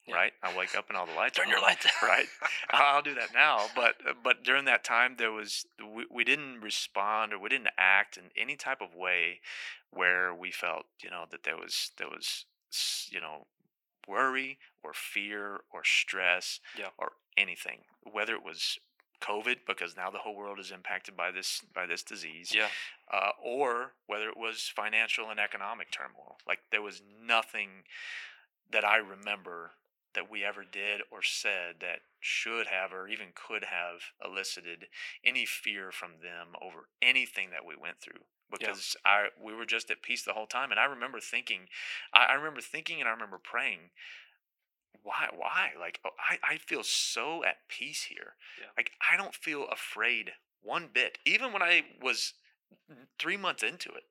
right i wake up and all the lights turn on, your lights right i'll do that now but but during that time there was we, we didn't respond or we didn't act in any type of way where we felt you know that there was there was you know worry or fear or stress yeah. or anything whether it was Covid, because now the whole world is impacted by this by this disease. Yeah. Uh, or whether it was financial and economic turmoil, like there was nothing that I remember that we ever did or said that should have or even could have elicited any fear from them over anything that we went through, because yeah. I we were just at peace the whole time. And I remember thinking, I, I remember thinking, and I remember praying. Why? Why? Like oh, I, I feel so at peace here. Yeah. Like I don't feel afraid one bit. Even when I was three months into it,